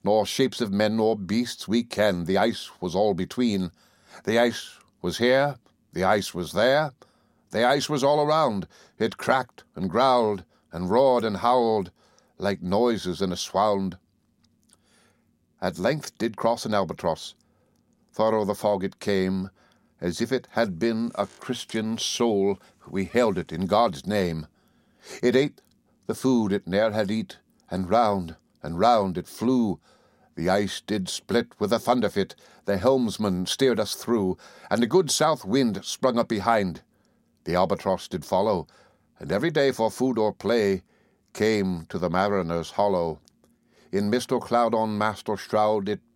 nor shapes of men nor beasts we ken, the ice was all between. The ice was here, the ice was there, the ice was all around, it cracked and growled and roared and howled. Like noises in a swound, at length did cross an albatross. Thorough the fog it came, as if it had been a Christian soul. We hailed it in God's name. It ate the food it ne'er had eat, and round and round it flew. The ice did split with a thunder fit. The helmsman steered us through, and a good south wind sprung up behind. The albatross did follow, and every day for food or play. Came to the mariner's hollow, in mist or cloud on mast or shroud it